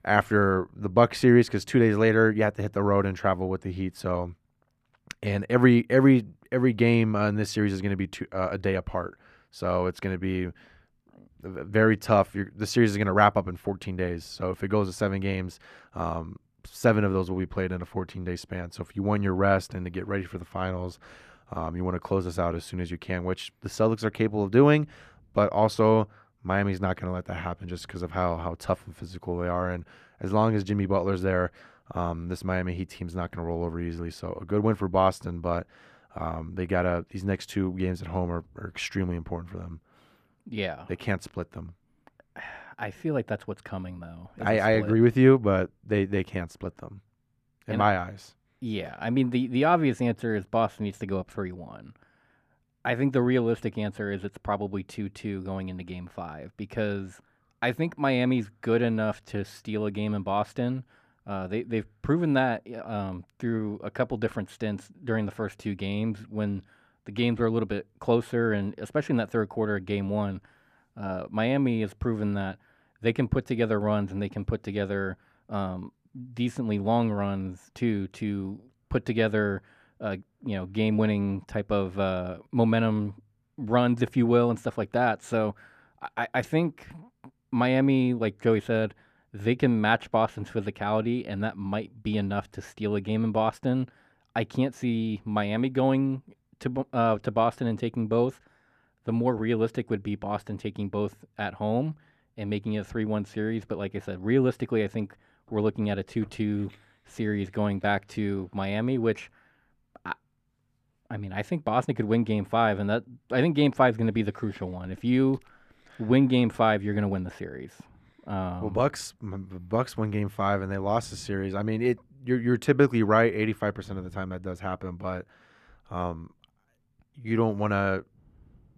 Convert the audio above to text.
after the Bucs series because two days later, you have to hit the road and travel with the Heat. So, and every, every, Every game in this series is going to be two, uh, a day apart. So it's going to be very tough. The series is going to wrap up in 14 days. So if it goes to seven games, um, seven of those will be played in a 14 day span. So if you want your rest and to get ready for the finals, um, you want to close this out as soon as you can, which the Celtics are capable of doing. But also, Miami's not going to let that happen just because of how how tough and physical they are. And as long as Jimmy Butler's there, um, this Miami Heat team's not going to roll over easily. So a good win for Boston, but. Um, they got to, these next two games at home are, are extremely important for them. Yeah. They can't split them. I feel like that's what's coming, though. I, I agree with you, but they, they can't split them in and my I, eyes. Yeah. I mean, the, the obvious answer is Boston needs to go up 3 1. I think the realistic answer is it's probably 2 2 going into game five because I think Miami's good enough to steal a game in Boston. Uh, they have proven that um, through a couple different stints during the first two games when the games were a little bit closer and especially in that third quarter of game one, uh, Miami has proven that they can put together runs and they can put together um, decently long runs too to put together uh, you know game winning type of uh, momentum runs if you will and stuff like that. So I, I think Miami, like Joey said. They can match Boston's physicality, and that might be enough to steal a game in Boston. I can't see Miami going to, uh, to Boston and taking both. The more realistic would be Boston taking both at home and making it a three one series. But like I said, realistically, I think we're looking at a two two series going back to Miami. Which, I, I mean, I think Boston could win Game Five, and that I think Game Five is going to be the crucial one. If you win Game Five, you're going to win the series. Um, well, Bucks, Bucks won Game Five and they lost the series. I mean, it you're, you're typically right eighty five percent of the time that does happen, but um, you don't want